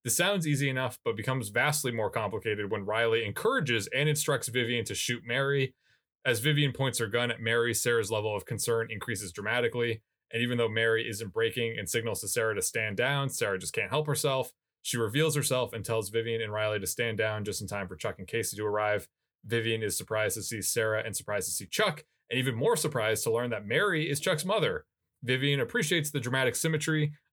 This sounds easy enough, but becomes vastly more complicated when Riley encourages and instructs Vivian to shoot Mary. As Vivian points her gun at Mary, Sarah's level of concern increases dramatically. And even though Mary isn't breaking and signals to Sarah to stand down, Sarah just can't help herself. She reveals herself and tells Vivian and Riley to stand down just in time for Chuck and Casey to arrive. Vivian is surprised to see Sarah and surprised to see Chuck, and even more surprised to learn that Mary is Chuck's mother. Vivian appreciates the dramatic symmetry